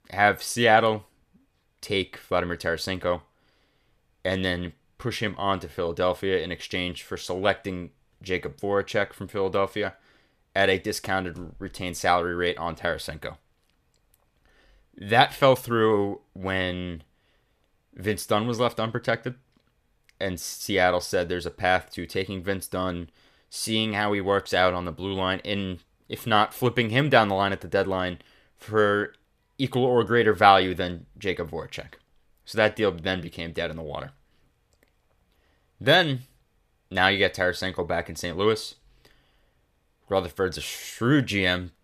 have Seattle take Vladimir Tarasenko and then Push him on to Philadelphia in exchange for selecting Jacob Voracek from Philadelphia at a discounted retained salary rate on Tarasenko. That fell through when Vince Dunn was left unprotected, and Seattle said there's a path to taking Vince Dunn, seeing how he works out on the blue line, and if not flipping him down the line at the deadline for equal or greater value than Jacob Voracek. So that deal then became dead in the water. Then, now you get Tarasenko back in St. Louis. Rutherford's a shrewd GM,